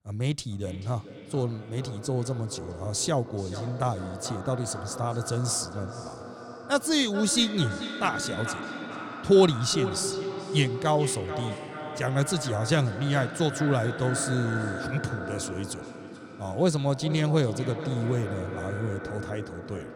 啊，媒体人哈、啊，做媒体做这么久了啊，效果已经大于一切。到底什么是他的真实呢？啊，那至于吴新颖大小姐，脱离现实，眼高手低，讲了自己好像很厉害，做出来都是很普的水准。啊，为什么今天会有这个地位呢？啊，因为投胎投对